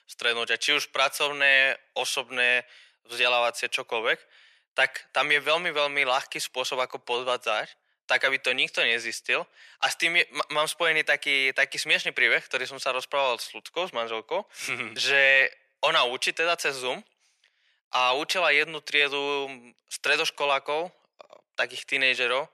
strednúťa. Či už pracovné, osobné, vzdelávacie, čokoľvek. Tak tam je veľmi, veľmi ľahký spôsob, ako podvádzať, tak aby to nikto nezistil. A s tým je, m- mám spojený taký, taký smiešný príbeh, ktorý som sa rozprával s ľudkou, s manželkou, mm-hmm. že ona učí teda cez Zoom a učila jednu triedu stredoškolákov, takých tínejžerov